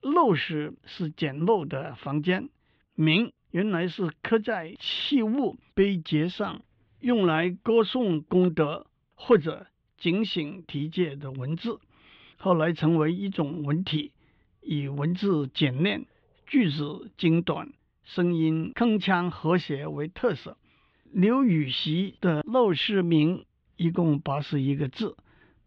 陋室是简陋的房间，名原来是刻在器物碑碣上，用来歌颂功德或者警醒提戒的文字，后来成为一种文体，以文字简练、句子精短、声音铿锵和谐为特色。刘禹锡的《陋室铭》一共八十一个字